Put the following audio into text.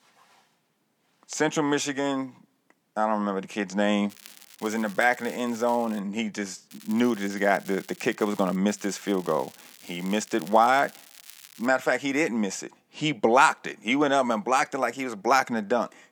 Central Michigan. I don't remember the kid's name was in the back of the end zone and he just knew that this guy the, the kicker was going to miss this field goal he missed it wide matter of fact he didn't miss it he blocked it he went up and blocked it like he was blocking a dunk